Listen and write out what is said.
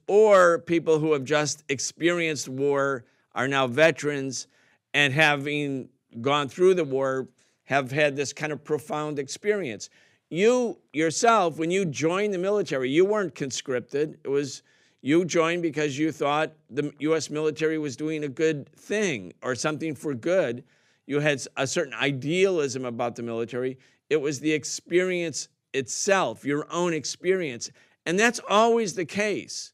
or people who have just experienced war, are now veterans, and having gone through the war have had this kind of profound experience you yourself when you joined the military you weren't conscripted it was you joined because you thought the US military was doing a good thing or something for good you had a certain idealism about the military it was the experience itself your own experience and that's always the case